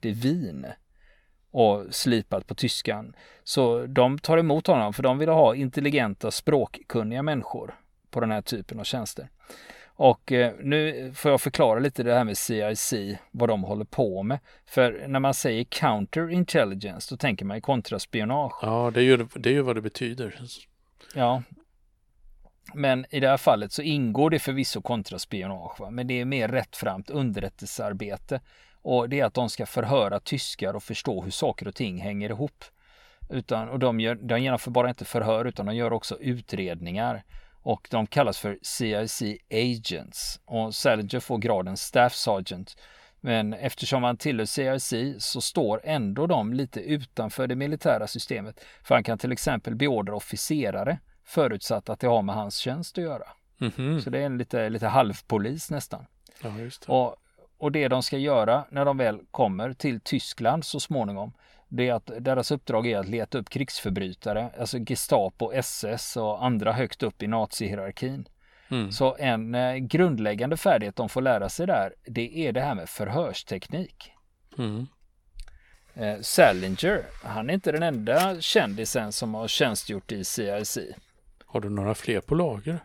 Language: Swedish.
i Wien och slipat på tyskan. Så de tar emot honom för de vill ha intelligenta språkkunniga människor på den här typen av tjänster. Och nu får jag förklara lite det här med CIC, vad de håller på med. För när man säger counter intelligence, då tänker man ju kontraspionage. Ja, det är, ju, det är ju vad det betyder. Ja. Men i det här fallet så ingår det förvisso kontraspionage, va? men det är mer rättframt underrättelsearbete. Och det är att de ska förhöra tyskar och förstå hur saker och ting hänger ihop. Utan, och de, gör, de genomför bara inte förhör, utan de gör också utredningar. Och de kallas för CIC Agents och Salinger får graden Staff Sergeant. Men eftersom han tillhör CIC så står ändå de lite utanför det militära systemet. För han kan till exempel beordra officerare förutsatt att det har med hans tjänst att göra. Mm-hmm. Så det är en lite, lite halvpolis nästan. Ja, just det. Och, och det de ska göra när de väl kommer till Tyskland så småningom det är att Deras uppdrag är att leta upp krigsförbrytare, alltså Gestapo, SS och andra högt upp i nazihierarkin mm. Så en grundläggande färdighet de får lära sig där, det är det här med förhörsteknik. Mm. Salinger, han är inte den enda kändisen som har tjänstgjort i CIA. Har du några fler på lager?